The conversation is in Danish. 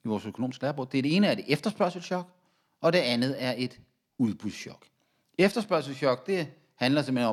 i vores økonomiske lærerbord. Det, det ene er et efterspørgselschok, og det andet er et udbudschok. Efterspørgselschok, det handler simpelthen